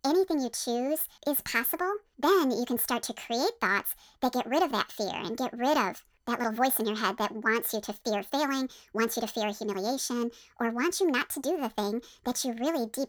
anything you choose is possible, then you can start to create thoughts that get rid of that fear and get rid of that little voice in your head that wants you to fear failing, wants you to fear humiliation. Or, want you not to do the thing that you really deep